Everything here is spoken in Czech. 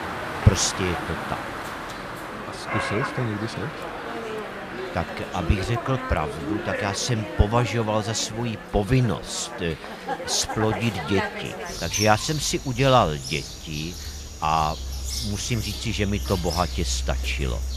prostě je to tak. A zkusil jste někdy sex? Tak abych řekl pravdu, tak já jsem považoval za svoji povinnost splodit děti. Takže já jsem si udělal děti a musím říci, že mi to bohatě stačilo.